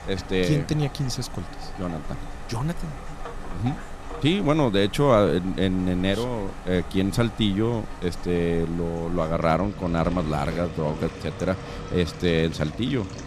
Este, ¿Quién tenía 15 escoltas? Jonathan. Jonathan. Uh-huh. Sí, bueno, de hecho en, en enero o sea, eh, aquí en Saltillo este, lo, lo agarraron con armas largas, drogas, este En Saltillo